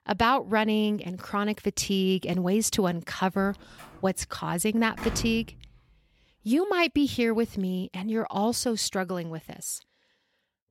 about running and chronic fatigue and ways to uncover what's causing that fatigue, you might be here with me and you're also struggling with this.